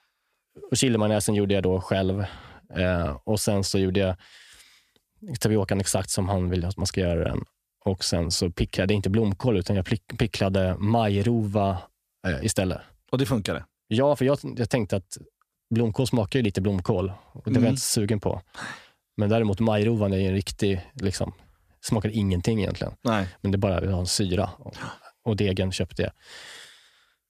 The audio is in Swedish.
Och chilimajonnäsen gjorde jag då själv. Eh, och sen så gjorde jag jag tog i exakt som han ville att man ska göra den. Och Sen picklade jag inte blomkål, utan jag picklade majrova Ajaj. istället. Och det funkade? Ja, för jag, jag tänkte att blomkål smakar lite blomkål. Och det var mm. jag inte sugen på. Men däremot majrovan liksom, smakar ingenting egentligen. Nej. Men det är bara har en syra. Och, och degen köpte jag